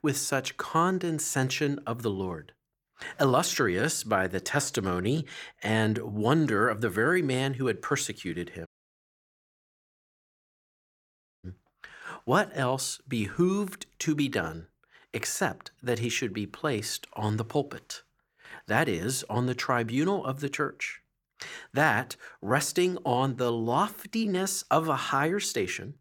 with such condescension of the Lord, illustrious by the testimony and wonder of the very man who had persecuted him, what else behooved to be done except that he should be placed on the pulpit, that is, on the tribunal of the church, that, resting on the loftiness of a higher station,